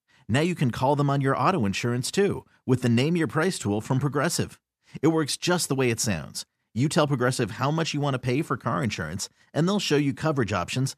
now you can call them on your auto insurance too with the name your price tool from progressive it works just the way it sounds you tell Progressive how much you want to pay for car insurance and they'll show you coverage options